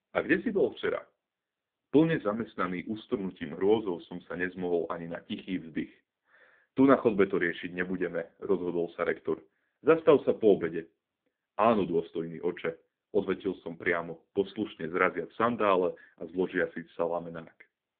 a kde si bol včera? Plne zamestnaný ústrnutím hrôzov som sa nezmohol ani na tichý vzdych. Tu na chodbe to riešiť nebudeme, rozhodol sa rektor. Zastav sa po obede. Áno, dôstojný oče, odvetil som priamo, poslušne zraziať sandále a zložia si salamenák.